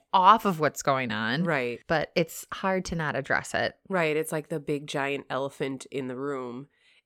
off of what's going on. Right. But it's hard to not address it. Right. It's like the big giant elephant in the room.